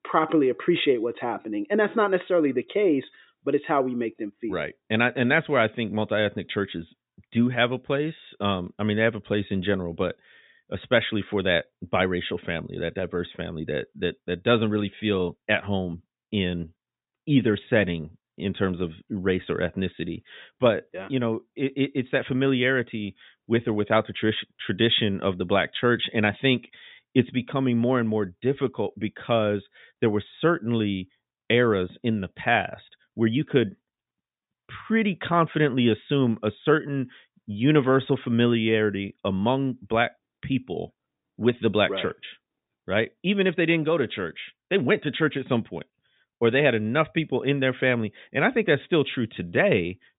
properly appreciate what's happening and that's not necessarily the case but it's how we make them feel right and I, and that's where i think multi-ethnic churches do have a place um i mean they have a place in general but especially for that biracial family that diverse family that that that doesn't really feel at home in either setting, in terms of race or ethnicity. But, yeah. you know, it, it, it's that familiarity with or without the tris- tradition of the Black church. And I think it's becoming more and more difficult because there were certainly eras in the past where you could pretty confidently assume a certain universal familiarity among Black people with the Black right. church, right? Even if they didn't go to church, they went to church at some point or they had enough people in their family. And I think that's still true today